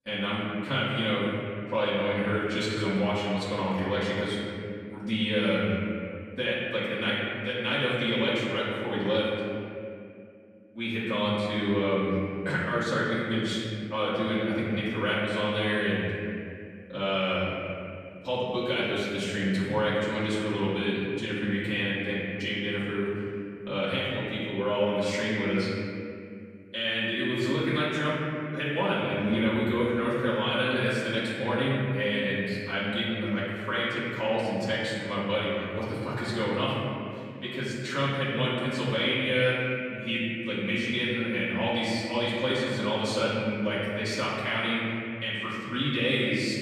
and I'm kind of you know probably annoying her just because I'm watching what's going on with the election because the um, that like the night. That night of the election, right before we left, we had gone to, um, or sorry, we had been uh, doing. I think Nick the Rat was on there, and uh, Paul the Book Guy hosted the stream. Dvorak joined us for a little bit. Jennifer Buchanan, Dame, James Jennifer, a uh, handful of people were all on the stream with us, and it was looking like Trump had won. And we, you know, we go over to North Carolina. It's the next morning, and I'm getting like frantic calls and texts from my buddy, like, "What the fuck is going on?" because Trump had won Pennsylvania, he had like Michigan and all these all these places and all of a sudden like they stopped counting and for 3 days